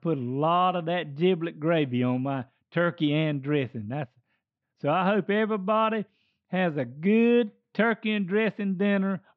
put a lot of that giblet gravy on my turkey and dressing. That's so I hope everybody has a good turkey and dressing dinner